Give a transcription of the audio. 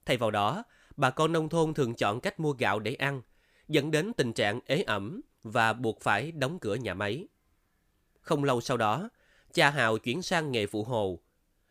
Thay vào đó, bà con nông thôn thường chọn cách mua gạo để ăn, dẫn đến tình trạng ế ẩm và buộc phải đóng cửa nhà máy. Không lâu sau đó, cha Hào chuyển sang nghề phụ hồ,